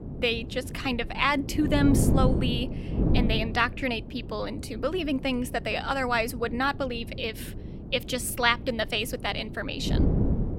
they just kind of add to them slowly and they indoctrinate people into believing things that they otherwise would not believe if if just slapped in the face with that information.